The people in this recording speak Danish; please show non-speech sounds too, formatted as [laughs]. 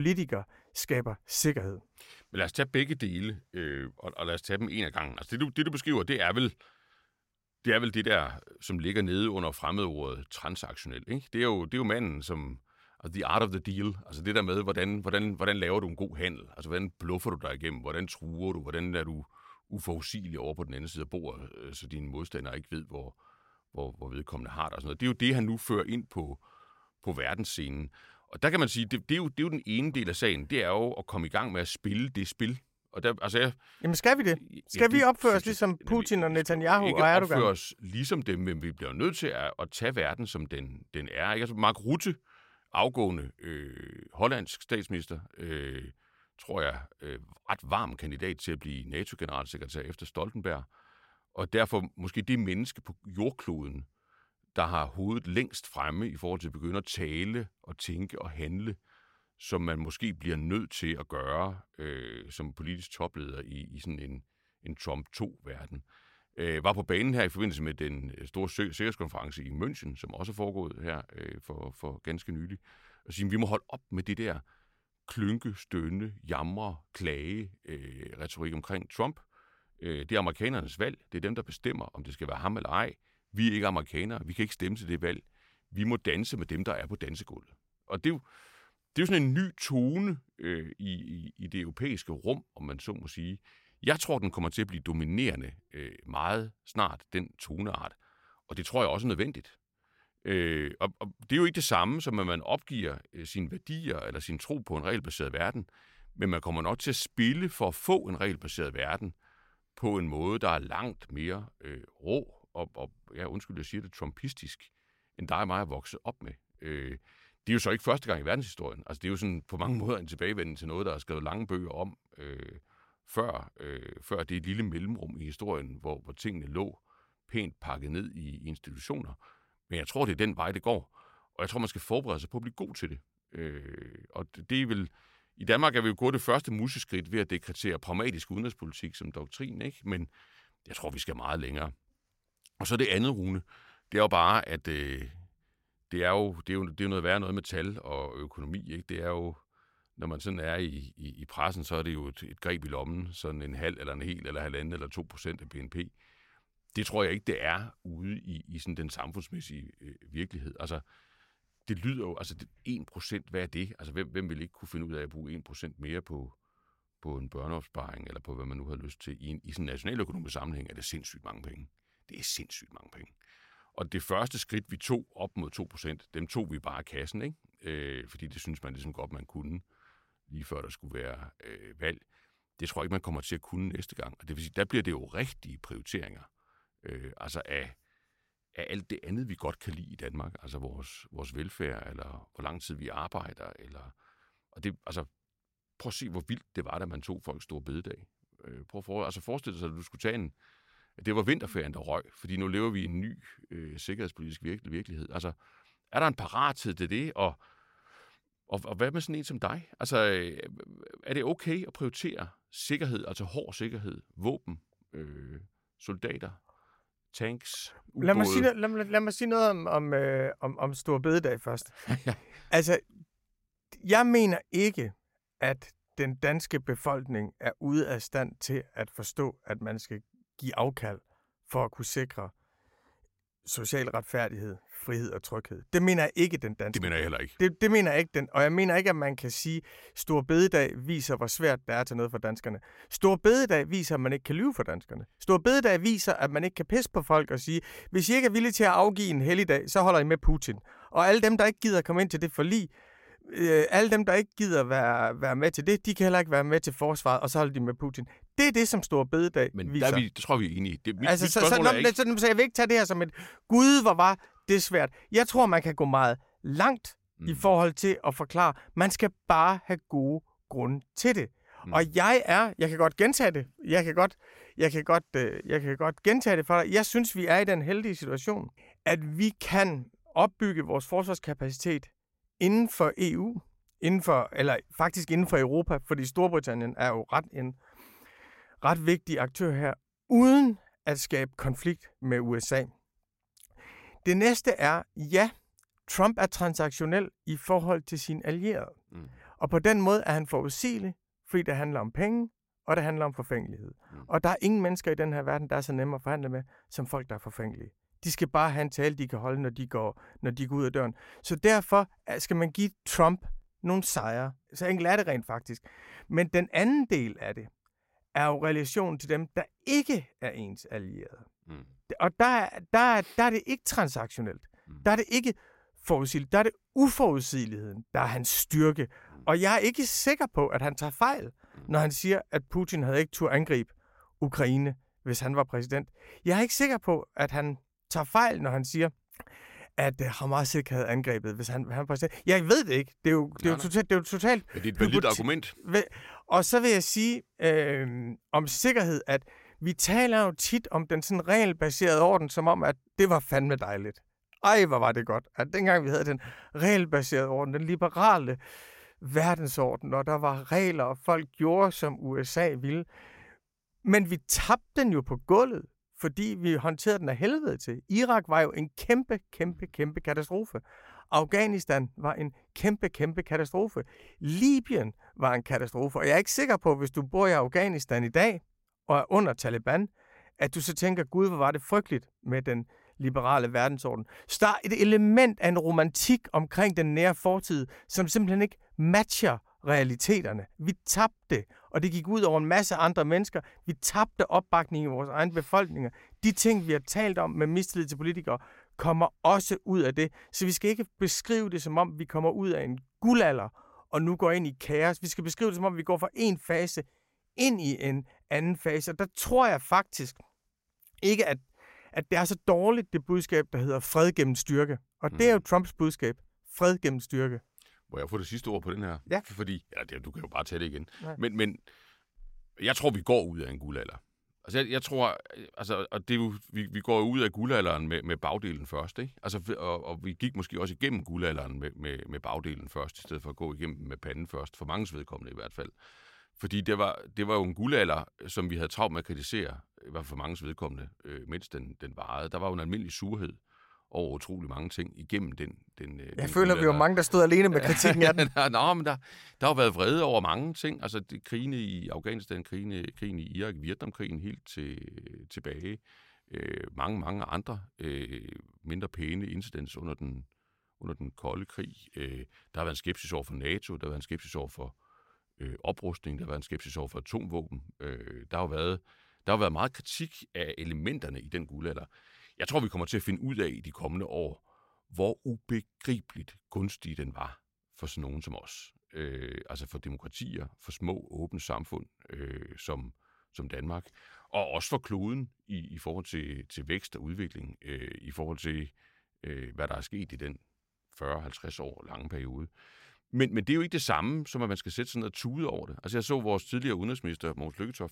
skaber sikkerhed. Men lad os tage begge dele, øh, og, og, lad os tage dem en af gangen. Altså det, du, det, du, beskriver, det er, vel, det er vel det der, som ligger nede under fremmedordet transaktionel, transaktionelt. Det, er jo, det er jo manden, som altså the art of the deal, altså det der med, hvordan, hvordan, hvordan laver du en god handel, altså hvordan bluffer du dig igennem, hvordan truer du, hvordan er du uforudsigelig over på den anden side af bordet, så dine modstandere ikke ved, hvor, hvor, hvor vedkommende har det. Og sådan noget. Det er jo det, han nu fører ind på, på verdensscenen. Og der kan man sige, at det, det, det er jo den ene del af sagen, det er jo at komme i gang med at spille det spil. Og der, altså, Jamen skal vi det? Skal ja, det, vi opføre os ligesom Putin og Netanyahu ikke og Erdogan? Vi opføre os ligesom dem, men vi bliver nødt til at, at tage verden, som den, den er. Altså, Mark Rutte, afgående øh, hollandsk statsminister, øh, tror jeg, øh, ret varm kandidat til at blive NATO-generalsekretær efter Stoltenberg. Og derfor måske det menneske på jordkloden, der har hovedet længst fremme i forhold til at begynde at tale og tænke og handle, som man måske bliver nødt til at gøre øh, som politisk topleder i, i sådan en, en Trump 2-verden, øh, var på banen her i forbindelse med den store sikkerhedskonference i München, som også er foregået her øh, for, for ganske nylig, og siger, at vi må holde op med det der. Klynke, stønne, jamre, klage, øh, retorik omkring Trump. Øh, det er amerikanernes valg. Det er dem, der bestemmer, om det skal være ham eller ej. Vi er ikke amerikanere. Vi kan ikke stemme til det valg. Vi må danse med dem, der er på dansegulvet. Og det er jo, det er jo sådan en ny tone øh, i, i det europæiske rum, om man så må sige. Jeg tror, den kommer til at blive dominerende øh, meget snart, den toneart. Og det tror jeg også er nødvendigt. Øh, og, og det er jo ikke det samme, som at man opgiver øh, sine værdier eller sin tro på en regelbaseret verden, men man kommer nok til at spille for at få en regelbaseret verden på en måde, der er langt mere øh, rå og, og ja, undskyld, jeg siger det trompistisk, end der er meget at vokse op med. Øh, det er jo så ikke første gang i verdenshistorien. Altså, det er jo sådan på mange måder en tilbagevendelse til noget, der er skrevet lange bøger om øh, før, øh, før det lille mellemrum i historien, hvor, hvor tingene lå pænt pakket ned i, i institutioner. Men jeg tror, det er den vej, det går. Og jeg tror, man skal forberede sig på at blive god til det. Øh, og det vil I Danmark er vi jo gået det første museskridt ved at dekretere pragmatisk udenrigspolitik som doktrin, ikke? Men jeg tror, vi skal meget længere. Og så det andet, Rune. Det er jo bare, at øh, det er jo det er jo noget værre noget med tal og økonomi, ikke? Det er jo... Når man sådan er i, i, i pressen, så er det jo et, et greb i lommen. Sådan en halv eller en hel eller en halvanden eller to procent af PNP. Det tror jeg ikke, det er ude i, i sådan den samfundsmæssige øh, virkelighed. Altså, det lyder jo, altså, det 1%, hvad er det? Altså, hvem, hvem vil ikke kunne finde ud af at bruge 1% mere på, på en børneopsparing, eller på hvad man nu har lyst til? I, en, i sådan en nationaløkonomisk sammenhæng er det sindssygt mange penge. Det er sindssygt mange penge. Og det første skridt, vi tog op mod 2%, dem tog vi bare af kassen, ikke? Øh, fordi det synes man ligesom godt, man kunne, lige før der skulle være øh, valg. Det tror jeg ikke, man kommer til at kunne næste gang. Og det vil sige, Der bliver det jo rigtige prioriteringer. Øh, altså af, af alt det andet, vi godt kan lide i Danmark, altså vores, vores velfærd, eller hvor lang tid vi arbejder. Eller, og det, altså, prøv at se, hvor vildt det var, da man tog folk store bededag. Øh, prøv at altså, forestille dig, at du skulle tage en. At det var vinterferien, der røg, fordi nu lever vi i en ny øh, sikkerhedspolitisk virkelighed. Altså Er der en paratid til det? det og, og, og hvad med sådan en som dig? Altså øh, Er det okay at prioritere sikkerhed, altså hård sikkerhed, våben, øh, soldater? Tanks lad, mig sige noget, lad, lad mig sige noget om om øh, om, om stor først. Altså jeg mener ikke at den danske befolkning er ude af stand til at forstå at man skal give afkald for at kunne sikre social retfærdighed, frihed og tryghed. Det mener jeg ikke, den danske. Det mener jeg heller ikke. Det, det mener jeg ikke, den. Og jeg mener ikke, at man kan sige, at Stor Bededag viser, hvor svært det er til noget for danskerne. Stor Bededag viser, at man ikke kan lyve for danskerne. Stor Bededag viser, at man ikke kan pisse på folk og sige, hvis I ikke er villige til at afgive en helligdag, så holder I med Putin. Og alle dem, der ikke gider at komme ind til det for lige, alle dem, der ikke gider at være med til det, de kan heller ikke være med til forsvaret, og så holder de med Putin. Det er det, som Storbededag Bødedag Men der, er vi, der tror vi egentlig... Altså, så, så, så, så jeg vil ikke tage det her som et... Gud, hvor var det svært. Jeg tror, man kan gå meget langt mm. i forhold til at forklare. Man skal bare have gode grunde til det. Mm. Og jeg er... Jeg kan godt gentage det. Jeg kan godt, jeg, kan godt, jeg kan godt gentage det for dig. Jeg synes, vi er i den heldige situation, at vi kan opbygge vores forsvarskapacitet inden for EU, inden for, eller faktisk inden for Europa, fordi Storbritannien er jo ret en ret vigtig aktør her, uden at skabe konflikt med USA. Det næste er, ja, Trump er transaktionel i forhold til sine allierede, mm. og på den måde er han forudsigelig, fordi det handler om penge, og det handler om forfængelighed. Mm. Og der er ingen mennesker i den her verden, der er så nemme at forhandle med, som folk, der er forfængelige. De skal bare have en tale, de kan holde, når de går når de går ud af døren. Så derfor skal man give Trump nogle sejre. Så enkelt er det rent faktisk. Men den anden del af det er jo relationen til dem, der ikke er ens allierede. Hmm. Og der er, der, er, der er det ikke transaktionelt. Der er det ikke forudsigeligt. Der er det uforudsigeligheden, der er hans styrke. Og jeg er ikke sikker på, at han tager fejl, når han siger, at Putin havde ikke tur angribe Ukraine, hvis han var præsident. Jeg er ikke sikker på, at han tager fejl, når han siger, at Hamas ikke havde angrebet, hvis han han bestiller. Jeg ved det ikke. Det er jo, det nej, nej. jo totalt... Det er, jo totalt det er det et belitt argument. Og så vil jeg sige øh, om sikkerhed, at vi taler jo tit om den sådan regelbaserede orden, som om, at det var fandme dejligt. Ej, hvor var det godt. At dengang vi havde den regelbaserede orden, den liberale verdensorden, og der var regler, og folk gjorde, som USA ville. Men vi tabte den jo på gulvet fordi vi håndterede den af helvede til. Irak var jo en kæmpe, kæmpe, kæmpe katastrofe. Afghanistan var en kæmpe, kæmpe katastrofe. Libyen var en katastrofe. Og jeg er ikke sikker på, hvis du bor i Afghanistan i dag, og er under Taliban, at du så tænker, gud, hvor var det frygteligt med den liberale verdensorden. Så der er et element af en romantik omkring den nære fortid, som simpelthen ikke matcher realiteterne. Vi tabte, og det gik ud over en masse andre mennesker. Vi tabte opbakningen i vores egen befolkning. De ting, vi har talt om med mistillid til politikere, kommer også ud af det. Så vi skal ikke beskrive det, som om vi kommer ud af en guldalder, og nu går ind i kaos. Vi skal beskrive det, som om vi går fra en fase ind i en anden fase. Og der tror jeg faktisk ikke, at, at det er så dårligt, det budskab, der hedder fred gennem styrke. Og det er jo Trumps budskab. Fred gennem styrke. Må jeg få det sidste ord på den her? Ja. Fordi, ja, du kan jo bare tage det igen. Men, men, jeg tror, vi går ud af en guldalder. Altså, jeg, jeg, tror, altså, og det jo, vi, vi, går jo ud af guldalderen med, med bagdelen først, ikke? Altså, og, og, vi gik måske også igennem guldalderen med, med, med, bagdelen først, i stedet for at gå igennem den med panden først, for mange vedkommende i hvert fald. Fordi det var, det var, jo en guldalder, som vi havde travlt med at kritisere, i hvert fald for mange vedkommende, øh, mens den, den varede. Der var jo en almindelig surhed over utrolig mange ting igennem den... den jeg, den, jeg føler, at der... vi var mange, der stod alene med kritikken af den. [laughs] Nå, men der, der har været vrede over mange ting. Altså krigene krigen i Afghanistan, krigen, krigen, i Irak, Vietnamkrigen helt til, tilbage. Øh, mange, mange andre øh, mindre pæne incidents under den, under den kolde krig. Øh, der har været en skepsis over for NATO, der har været en skepsis over for øh, oprustning, der har været en skepsis over for atomvåben. Øh, der har været... Der har været meget kritik af elementerne i den guldalder. Jeg tror, vi kommer til at finde ud af i de kommende år, hvor ubegribeligt kunstig den var for sådan nogen som os. Øh, altså for demokratier, for små, åbne samfund øh, som, som Danmark. Og også for kloden i, i forhold til, til vækst og udvikling, øh, i forhold til, øh, hvad der er sket i den 40-50 år lange periode. Men, men det er jo ikke det samme, som at man skal sætte sådan noget tude over det. Altså jeg så vores tidligere udenrigsminister, Morges